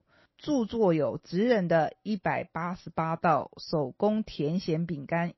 著作有《职人的一百八十八道手工甜咸饼干